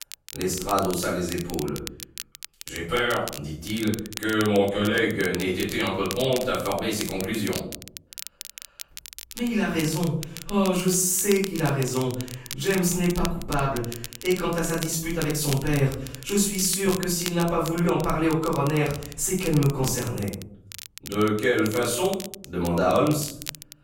L'estrade haussa les épaules. J'ai peur, dit il, que mon collègue n'ait été un peu prompt à former ses conclusions. « Mais il a raison. Oh, je sais qu'il a raison. James n'est pas coupable. Et quant à sa dispute avec son père, je suis sûr que s'il n'a pas voulu en parler au coroner, c'est qu'elle me concernait. »« De quelle façon ?» demanda Holmes.